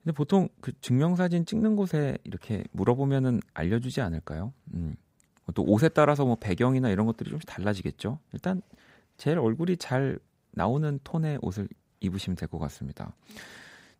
보통 그 증명사진 찍는 곳에 이렇게 물어보면은 알려주지 않을까요? 음. 또 옷에 따라서 뭐 배경이나 이런 것들이 좀씩 달라지겠죠. 일단 제일 얼굴이 잘 나오는 톤의 옷을 입으시면 될것 같습니다.